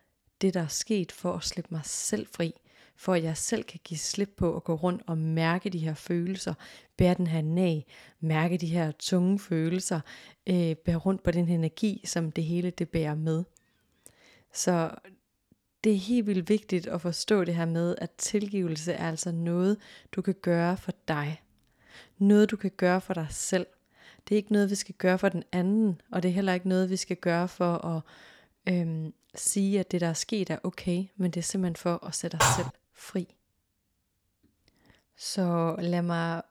det der er sket For at slippe mig selv fri For at jeg selv kan give slip på At gå rundt og mærke de her følelser Bære den her nag Mærke de her tunge følelser bær rundt på den her energi Som det hele det bærer med Så det er helt vildt vigtigt at forstå det her med, at tilgivelse er altså noget, du kan gøre for dig. Noget du kan gøre for dig selv. Det er ikke noget, vi skal gøre for den anden, og det er heller ikke noget, vi skal gøre for at øhm, sige, at det, der er sket, er okay, men det er simpelthen for at sætte dig selv fri. Så lad mig